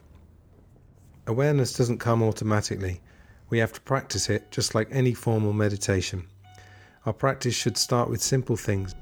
Awareness doesn't come automatically, we have to practice it just like any formal meditation. Our practice should start with simple things.